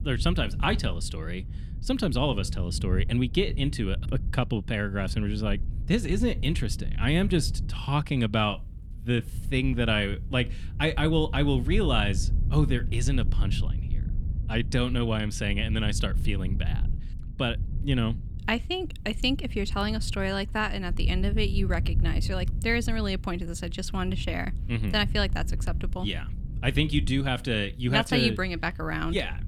or sometimes I tell a story, sometimes all of us tell a story, and we get into a, a couple of paragraphs and we're just like, this isn't interesting. I am just talking about the thing that I like, I, I will I will realize, oh, there isn't a punchline here. I don't know why I'm saying it. And then I start feeling bad. But, you know. I think I think if you're telling a story like that, and at the end of it you recognize you're like there isn't really a point to this. I just wanted to share. Mm-hmm. Then I feel like that's acceptable. Yeah, I think you do have to. You and have that's to, how you bring it back around. Yeah,